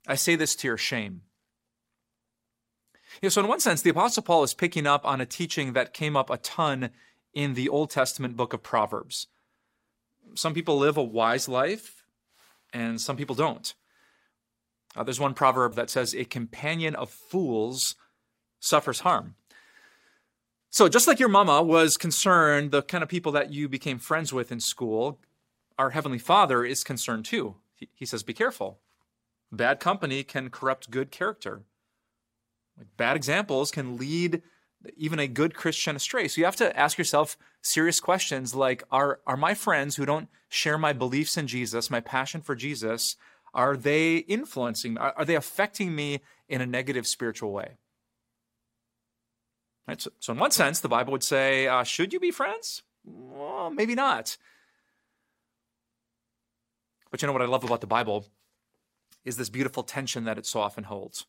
i say this to your shame you know, so, in one sense, the Apostle Paul is picking up on a teaching that came up a ton in the Old Testament book of Proverbs. Some people live a wise life and some people don't. Uh, there's one proverb that says, A companion of fools suffers harm. So, just like your mama was concerned, the kind of people that you became friends with in school, our Heavenly Father is concerned too. He, he says, Be careful, bad company can corrupt good character. Bad examples can lead even a good Christian astray. So you have to ask yourself serious questions like, are are my friends who don't share my beliefs in Jesus, my passion for Jesus, are they influencing? Are, are they affecting me in a negative spiritual way? Right? So, so, in one sense, the Bible would say, uh, should you be friends? Well, maybe not. But you know what I love about the Bible is this beautiful tension that it so often holds.